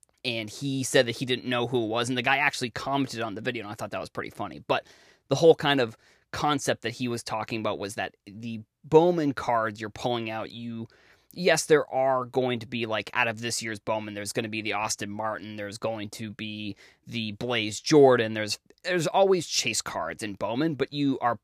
and he said that he didn't know who it was and the guy actually commented on the video and I thought that was pretty funny but the whole kind of concept that he was talking about was that the Bowman cards you're pulling out you yes there are going to be like out of this year's Bowman there's going to be the Austin Martin there's going to be the Blaze Jordan there's there's always chase cards in Bowman but you are